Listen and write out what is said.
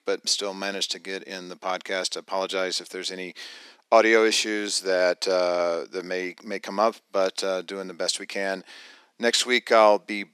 but still managed to get in the podcast. I apologize if there's any audio issues that, uh, that may, may come up, but uh, doing the best we can. Next week, I'll be